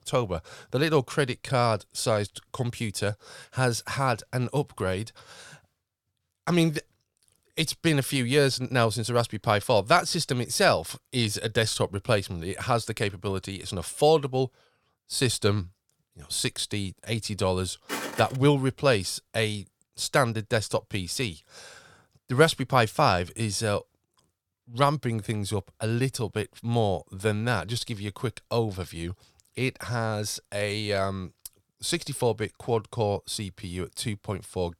the little credit card sized computer has had an upgrade i mean it's been a few years now since the raspberry pi 4 that system itself is a desktop replacement it has the capability it's an affordable system you know 60 80 dollars that will replace a standard desktop pc the Raspberry Pi 5 is uh, ramping things up a little bit more than that. Just to give you a quick overview, it has a 64 um, bit quad core CPU at